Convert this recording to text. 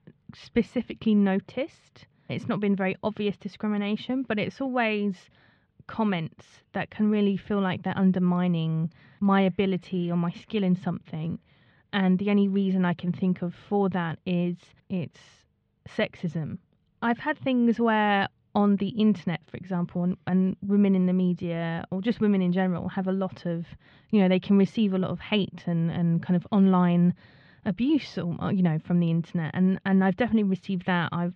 specifically noticed. It's not been very obvious discrimination, but it's always comments that can really feel like they're undermining my ability or my skill in something. And the only reason I can think of for that is it's sexism. I've had things where on the internet for example and, and women in the media or just women in general have a lot of you know they can receive a lot of hate and, and kind of online abuse or you know from the internet and and I've definitely received that